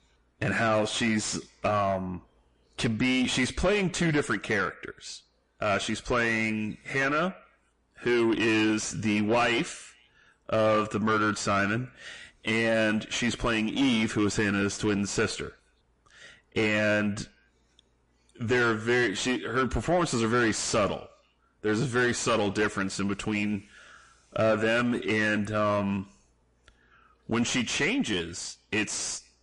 and how she's to um, be, she's playing two different characters. Uh, she's playing Hannah, who is the wife of the murdered Simon, and she's playing Eve, who is Hannah's twin sister. And they're very; she her performances are very subtle. There's a very subtle difference in between uh them and um when she changes it's